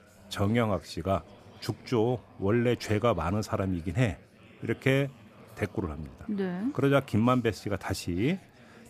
정영학 씨가 죽죠 원래 죄가 많은 사람이긴 해 이렇게 대꾸를 합니다. 네. 그러자 김만배 씨가 다시